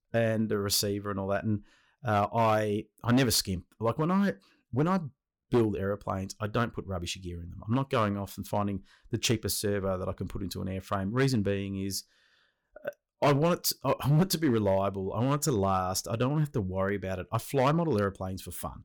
and the receiver and all that and uh, I I never skimp like when I when I build airplanes I don't put rubbish gear in them I'm not going off and finding the cheapest servo that I can put into an airframe reason being is I want it to, I want it to be reliable I want it to last I don't want to have to worry about it I fly model airplanes for fun.